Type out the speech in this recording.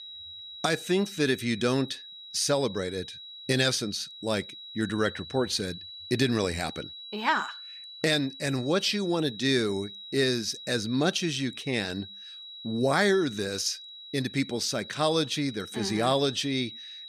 I think that if you don't celebrate it, in essence, like your direct report said, it didn't really happen. Yeah. And and what you want to do is as much as you can wire this into people's psychology, their physiology,